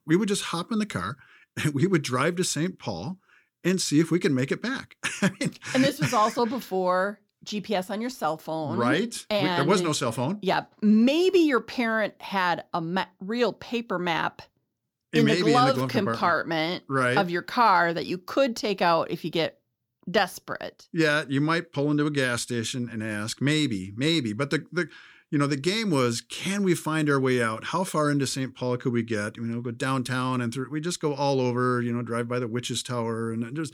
We would just hop in the car. We would drive to St. Paul and see if we can make it back. I mean, and this was also before GPS on your cell phone, right? And we, there was no cell phone. Yeah, maybe your parent had a ma- real paper map in, the glove, in the glove compartment, compartment right. of your car that you could take out if you get desperate. Yeah, you might pull into a gas station and ask, maybe, maybe, but the the. You know, the game was can we find our way out? How far into St. Paul could we get? You know, we'll go downtown and we just go all over, you know, drive by the Witch's tower and, and there's